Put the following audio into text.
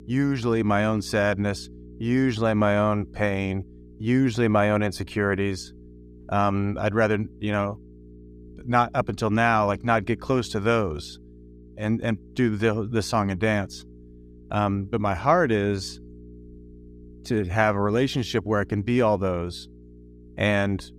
Usually, my own sadness. Usually, my own pain. Usually, my own insecurities. Um, I'd rather, you know, not up until now, like not get close to those, and and do the the song and dance. Um, but my heart is to have a relationship where I can be all those, and